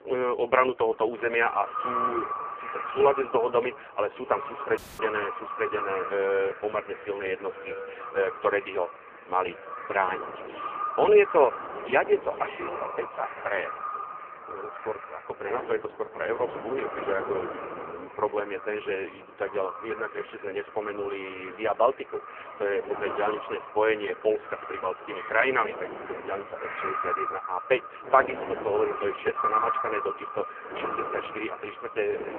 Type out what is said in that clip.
obranu tohoto územia a sú síce v súlade s dohodami, ale sú tam sústredené, sústredené e, pomerne silné jednotky, e, ktoré by ho mali brániť. On je to, jak je to Achillová peta pre skôr ako pre NATO, je to skôr pre Európsku úniu, keďže ako m, problém je ten, že idú tady, ale Jednak ešte sme nespomenuli Via Baltiku. To je podstate diálničné spojenie Polska s pribaltskými krajinami, takisto diaľnica mm-hmm. S61 A5. Takisto, to hovorím, to je všetko namačkané do týchto 64 a 3